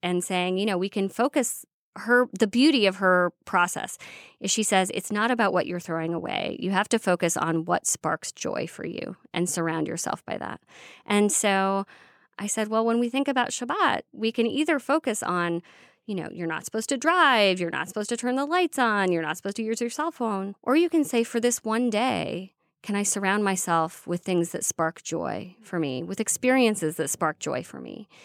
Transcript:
and saying, you know, we can focus her, the beauty of her process. She says, it's not about what you're throwing away. You have to focus on what sparks joy for you and surround yourself by that. And so I said, well, when we think about Shabbat, we can either focus on you know, you're not supposed to drive. You're not supposed to turn the lights on. You're not supposed to use your cell phone. Or you can say, for this one day, can I surround myself with things that spark joy for me, with experiences that spark joy for me?